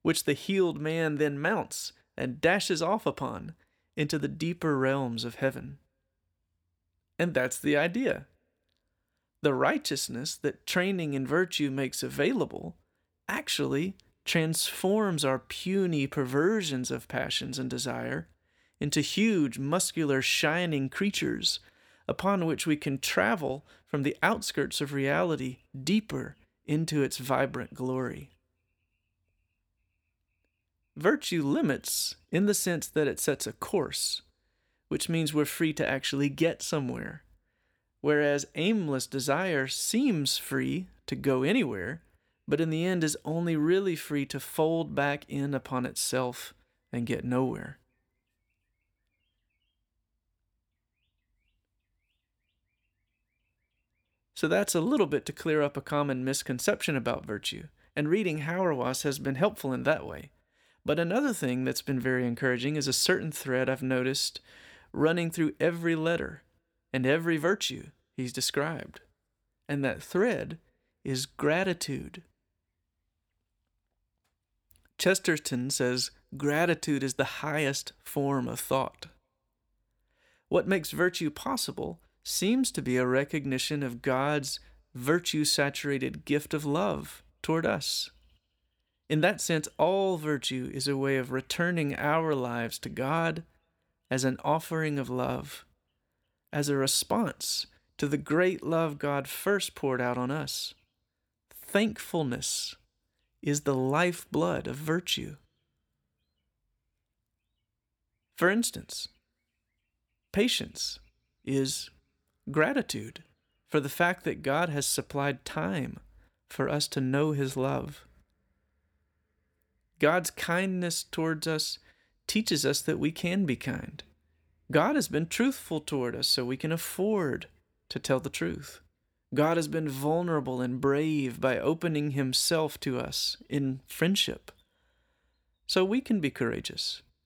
Which the healed man then mounts and dashes off upon into the deeper realms of heaven. And that's the idea. The righteousness that training in virtue makes available actually transforms our puny perversions of passions and desire into huge, muscular, shining creatures upon which we can travel from the outskirts of reality deeper into its vibrant glory. Virtue limits in the sense that it sets a course, which means we're free to actually get somewhere. Whereas aimless desire seems free to go anywhere, but in the end is only really free to fold back in upon itself and get nowhere. So that's a little bit to clear up a common misconception about virtue, and reading Hauerwas has been helpful in that way. But another thing that's been very encouraging is a certain thread I've noticed running through every letter and every virtue he's described. And that thread is gratitude. Chesterton says gratitude is the highest form of thought. What makes virtue possible seems to be a recognition of God's virtue saturated gift of love toward us. In that sense, all virtue is a way of returning our lives to God as an offering of love, as a response to the great love God first poured out on us. Thankfulness is the lifeblood of virtue. For instance, patience is gratitude for the fact that God has supplied time for us to know His love. God's kindness towards us teaches us that we can be kind. God has been truthful toward us so we can afford to tell the truth. God has been vulnerable and brave by opening himself to us in friendship so we can be courageous